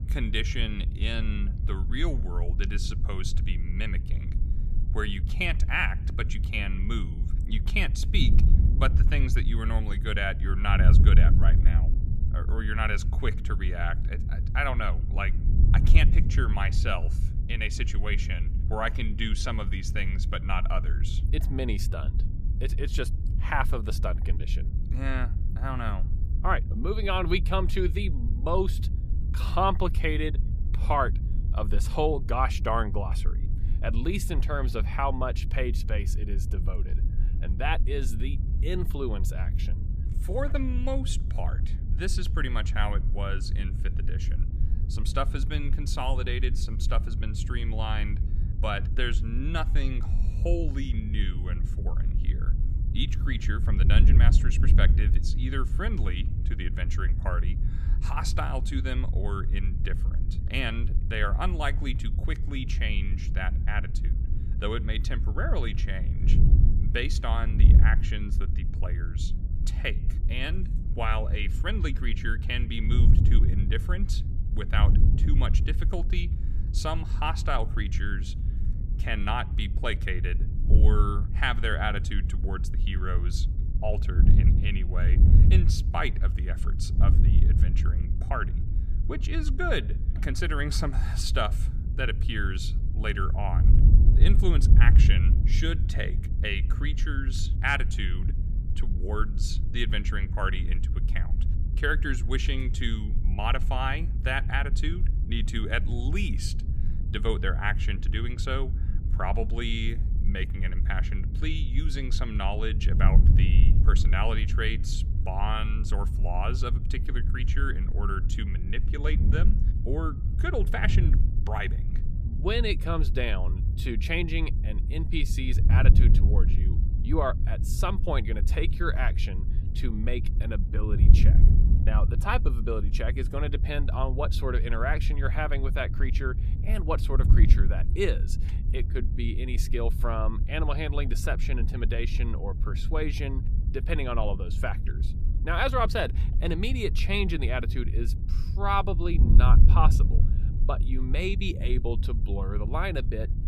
condition in the real world it is supposed to be mimicking, where you can't act, but you can move. You can't speak, but the things that you were normally good at, you're not as good at right now, or, or you're not as quick to react. I, I, I don't know, like, i can't picture myself in a situation where i can do some of these things but not others it's mini stunned it's, it's just half of the stun condition yeah i don't know all right moving on we come to the most complicated part of this whole gosh darn glossary at least in terms of how much page space it is devoted and that is the influence action for the most part this is pretty much how it was in fifth edition some stuff has been consolidated, some stuff has been streamlined, but there's nothing wholly new and foreign here. Each creature, from the dungeon master's perspective, is either friendly to the adventuring party, hostile to them, or indifferent. And they are unlikely to quickly change that attitude, though it may temporarily change based on the actions that the players take. And while a friendly creature can be moved to indifferent, without too much difficulty some hostile creatures cannot be placated or have their attitude towards the heroes altered in any way in spite of the efforts of the adventuring party which is good considering some of the stuff that appears later on the influence action should take a creature's attitude towards the adventuring party into account Characters wishing to modify that attitude need to at least devote their action to doing so, probably making an impassioned plea, using some knowledge about the personality traits, bonds, or flaws of a particular creature in order to manipulate them, or good old fashioned bribing. When it comes down to changing an NPC's attitude towards you, you are at some point going to take your action to make an ability check. Now, the type of ability check is going to depend on what sort of interaction you're having with that creature and what sort of creature that is. It could be any skill from animal handling, deception, intimidation, or persuasion, depending on all of those factors. Now, as Rob said, an immediate change in the attitude is probably not possible, but you may be able to blur the line a bit